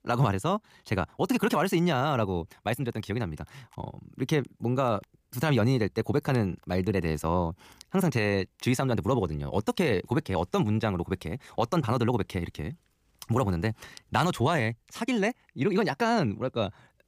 라고 말해서 제가 어떻게 그렇게 말할 수 있냐라고 말씀드렸던 기억이 납니다. 어, 이렇게 뭔가 두 사람이 연인이 될때 고백하는 말들에 대해서 항상 제 주위 사람들한테 물어보거든요. 어떻게 고백해? 어떤 문장으로 고백해? 어떤 단어들로 고백해? 이렇게 물어보는데, 나너 좋아해, 사귈래? 이런, 이건 약간 뭐랄까